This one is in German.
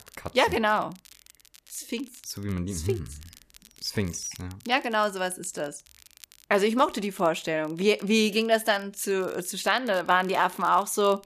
Ja, genau, Sphinx. So wie man die, Sphinx. Sphinx, ja. Ja, genau, sowas ist das. Also, ich mochte die Vorstellung. Wie, wie ging das dann zu, äh, zustande? Waren die Affen auch so,